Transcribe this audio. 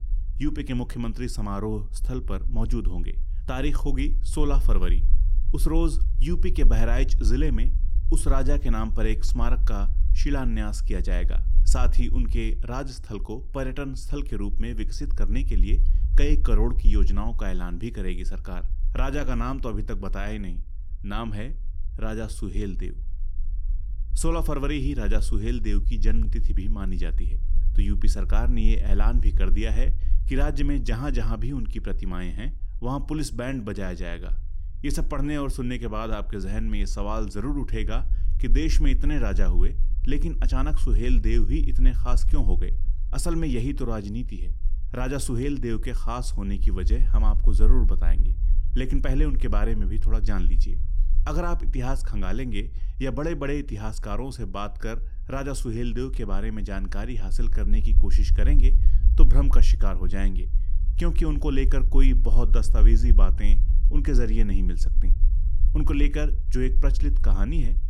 UP के मुख्यमंत्री समारोह स्थल पर मौजूद होंगे तारीख होगी 16 फरवरी उस रोज यूपी के बहराइच जिले में उस राजा के नाम पर एक स्मारक का शिलान्यास किया जाएगा साथ ही उनके राजस्थल को पर्यटन स्थल के रूप में विकसित करने के लिए कई करोड़ की योजनाओं का ऐलान भी करेगी सरकार राजा का नाम तो अभी तक बताया ही नहीं नाम है राजा सुहेल देव सोलह फरवरी ही राजा सुहेल देव की जन्म तिथि भी मानी जाती है तो यूपी सरकार ने यह ऐलान भी कर दिया है कि राज्य में जहां जहां भी उनकी प्रतिमाएं हैं वहां पुलिस बैंड बजाया जाएगा ये सब पढ़ने और सुनने के बाद आपके जहन में ये सवाल जरूर उठेगा कि देश में इतने राजा हुए लेकिन अचानक सुहेल देव ही इतने खास क्यों हो गए असल में यही तो राजनीति है राजा सुहेल देव के खास होने की वजह हम आपको जरूर बताएंगे लेकिन पहले उनके बारे में भी थोड़ा जान लीजिए अगर आप इतिहास खंगालेंगे या बड़े बड़े इतिहासकारों से बात कर राजा सुहेल देव के बारे में जानकारी हासिल करने की कोशिश करेंगे तो भ्रम का शिकार हो जाएंगे क्योंकि उनको लेकर कोई बहुत दस्तावेजी बातें उनके जरिए नहीं मिल सकती उनको लेकर जो एक प्रचलित कहानी है